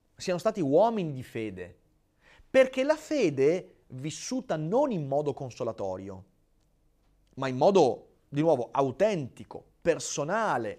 Siano stati uomini di fede. Perché la fede, vissuta non in modo consolatorio, ma in modo di nuovo autentico, personale,